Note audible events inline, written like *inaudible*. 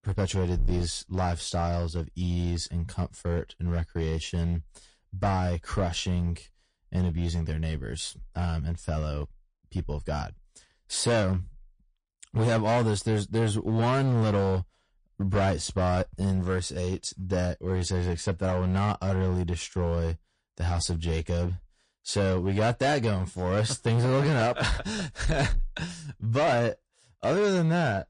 perpetuated these lifestyles of ease and comfort and recreation by crushing and abusing their neighbors um, and fellow people of god so we have all this there's there's one little bright spot in verse 8 that where he says except that i will not utterly destroy the house of jacob so we got that going for us *laughs* things are looking up *laughs* but other than that